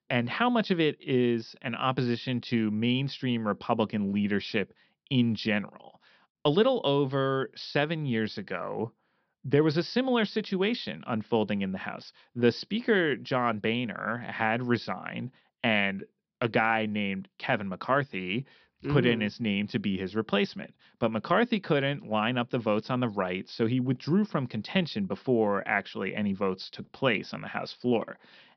and how much of it is an opposition to mainstream Republican leadership? In general, a little over seven years ago, there was a similar situation unfolding in the House. The Speaker, John Boehner, had resigned, and a guy named Kevin McCarthy put Mm -hmm. in his name to be his replacement. But McCarthy couldn't line up the votes on the right, so he withdrew from contention before actually any votes took place on the House floor.